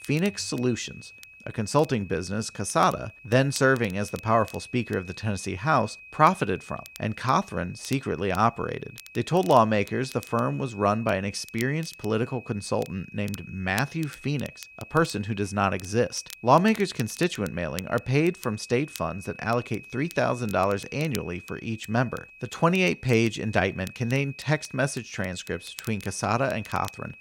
Phoenix Solutions. A consulting business Casada, then serving as the powerful Speaker of the Tennessee House, profited from, and Catherine secretly operated. They told lawmakers the firm was run by an experienced political consultant named Matthew Phoenix, a person who does not exist. Lawmakers' constituent mailing are paid from state funds that allocate $3,000 annually for each member. The 28 page indictment contained text message transcripts between Casada and Catherine.